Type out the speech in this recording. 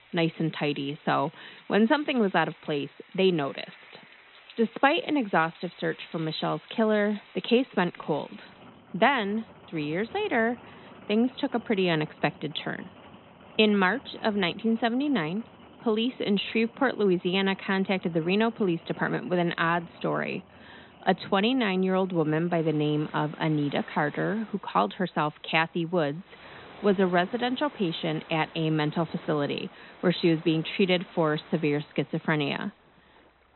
nice and tidy. So when something was out of place, they noticed. Despite an exhaustive search for Michelle's killer, the case went cold. Then, three years later, things took a pretty unexpected turn. In March of 1979, Police in Shreveport, Louisiana contacted the Reno Police Department with an odd story. A 29 year old woman by the name of Anita Carter, who called herself Kathy Woods, was a residential patient at a mental facility where she was being treated for severe schizophrenia.